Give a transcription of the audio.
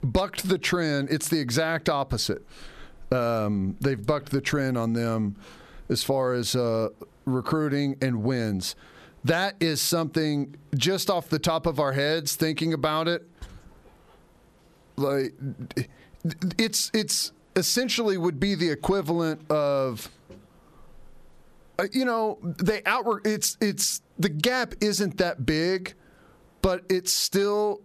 bucked the trend it's the exact opposite um, they've bucked the trend on them as far as uh, recruiting and wins that is something Just off the top of our heads, thinking about it, like it's it's essentially would be the equivalent of, you know, they out it's it's the gap isn't that big, but it's still